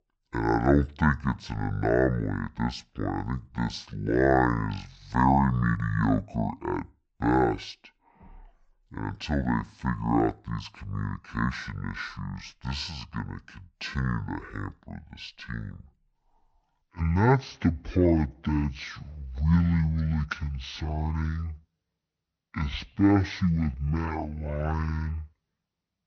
and i don't think it's an anomaly at this point i think this line is very mediocre at best and until they figure out these communication issues this is going to continue to hamper this team and that's the part that's really really concerning especially with matt ryan